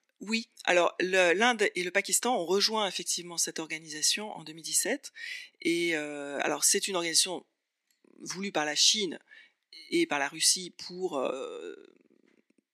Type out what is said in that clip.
Oui, alors le, l'Inde et le Pakistan ont rejoint effectivement cette organisation en 2017, et euh, alors c'est une organisation voulue par la Chine et par la Russie pour... Euh,